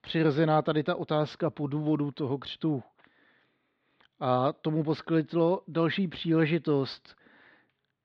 přirozená tady ta otázka po důvodu toho křtu. A tomu poskytlo další příležitost